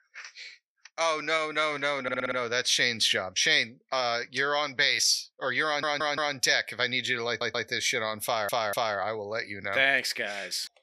Oh no no no no! That's Shane's job. Shane, uh, you're on base or you're on deck. If I need you to light this shit on fire, I will let you know. Thanks, guys.